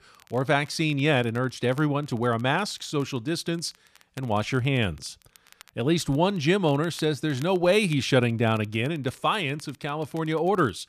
or vaccine yet and urged everyone to wear a mask, social distance, and wash your hands. At least one gym owner says there's no way he's shutting down again in defiance of California orders.